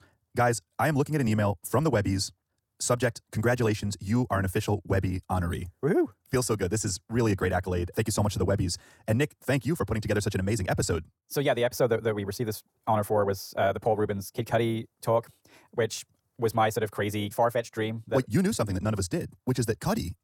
Guys, I am looking at an email from the Webbies. Subject Congratulations, you are an official Webby honoree. Woohoo. Feels so good. This is really a great accolade. Thank you so much to the Webbies. And Nick, thank you for putting together such an amazing episode. So, yeah, the episode that, that we received this honor for was uh, the Paul Rubens Kid Cuddy talk, which was my sort of crazy, far fetched dream. But well, you knew something that none of us did, which is that Cuddy